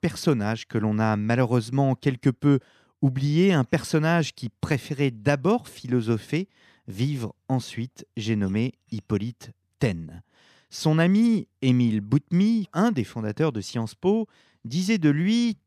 personnage que l'on a malheureusement quelque peu oublié, un personnage qui préférait d'abord philosopher, vivre ensuite, j'ai nommé Hippolyte Taine. Son ami Émile Boutmy, un des fondateurs de Sciences Po, disait de lui